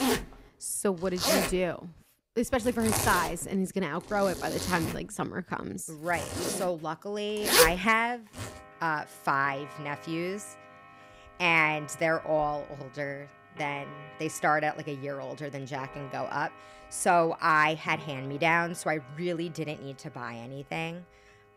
So, what did you do? Especially for his size, and he's going to outgrow it by the time like summer comes. Right. So, luckily, I have. Uh, five nephews and they're all older than they start at like a year older than jack and go up so i had hand- me-down so i really didn't need to buy anything